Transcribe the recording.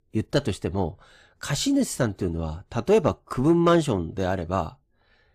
言ったとしても貸主さんというのは例えば区分マンションであれば